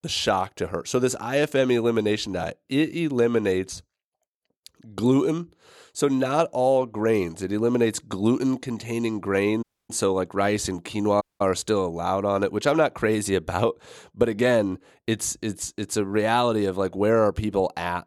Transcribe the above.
the shock to her so this ifm elimination diet it eliminates gluten so not all grains. It eliminates gluten-containing grains. So like rice and quinoa are still allowed on it, which I'm not crazy about. But again, it's it's it's a reality of like where are people at,